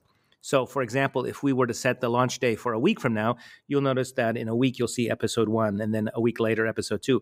So, for example, if we were to set the launch day for a week from now, you'll notice that in a week you'll see episode one, and then a week later, episode two.